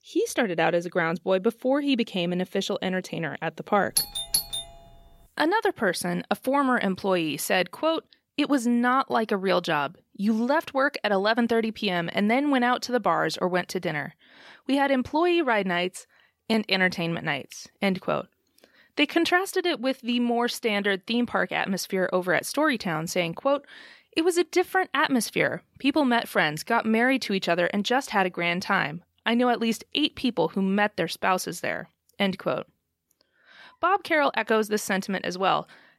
he started out as a grounds boy before he became an official entertainer at the park. Another person, a former employee, said, quote, "It was not like a real job. You left work at 11:30 p.m. and then went out to the bars or went to dinner. We had employee ride nights and entertainment nights." End quote. They contrasted it with the more standard theme park atmosphere over at Storytown, saying, quote, "It was a different atmosphere. People met friends, got married to each other, and just had a grand time. I know at least eight people who met their spouses there." End quote. Bob Carroll echoes this sentiment as well